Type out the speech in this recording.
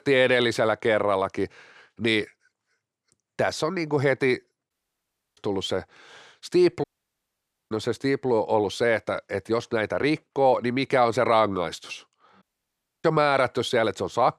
edellisellä kerrallakin, niin tässä on niin kuin heti säännöistä tullut se stiplu. siinä on se stiplu ollut se, että, että jos näitä rikkoo, niin mikä on se rangaistus? se on jo määrätty siellä, että se on